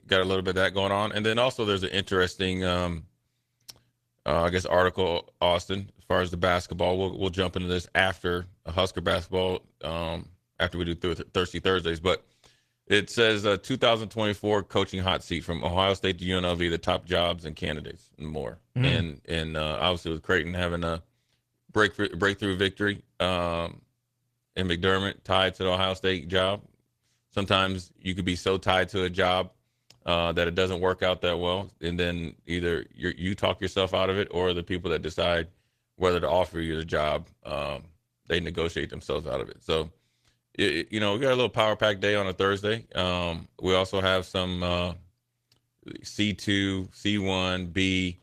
got a little bit of that going on. And then also there's an interesting um uh, I guess article Austin as far as the basketball we'll, we'll jump into this after a Husker basketball um after we do Thursday Thursdays but it says 2024 uh, coaching hot seat from Ohio State to UNLV the top jobs and candidates and more mm-hmm. and and uh, obviously with Creighton having a breakthrough, breakthrough victory um and McDermott tied to the Ohio State job sometimes you could be so tied to a job uh, that it doesn't work out that well and then either you you talk yourself out of it or the people that decide whether to offer you the job um they negotiate themselves out of it so it, you know we got a little power pack day on a Thursday um we also have some uh C2 C1 B